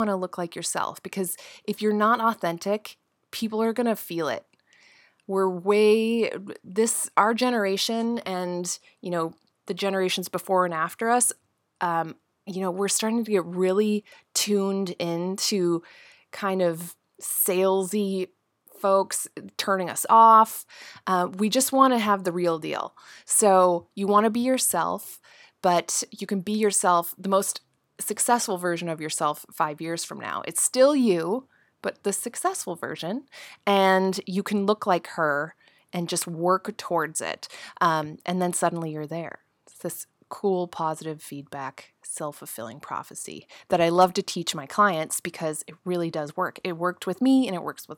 to look like yourself because if you're not authentic people are going to feel it we're way this our generation, and you know the generations before and after us. Um, you know we're starting to get really tuned into kind of salesy folks turning us off. Uh, we just want to have the real deal. So you want to be yourself, but you can be yourself the most successful version of yourself five years from now. It's still you but the successful version and you can look like her and just work towards it um, and then suddenly you're there It's this cool positive feedback self-fulfilling prophecy that i love to teach my clients because it really does work it worked with me and it works